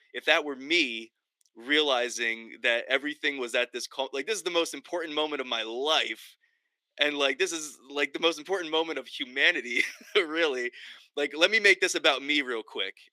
if that were me Realizing that everything was at this call, com- like this is the most important moment of my life, and like this is like the most important moment of humanity, really. Like, let me make this about me real quick,